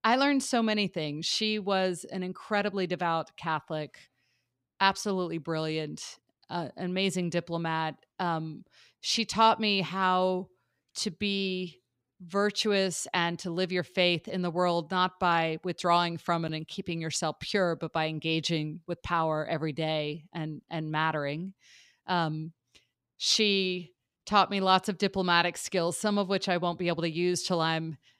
I learned so many things. She was an incredibly devout Catholic, absolutely brilliant, uh, amazing diplomat. Um, she taught me how to be. Virtuous and to live your faith in the world not by withdrawing from it and keeping yourself pure, but by engaging with power every day and and mattering um, she taught me lots of diplomatic skills, some of which i won't be able to use till i 'm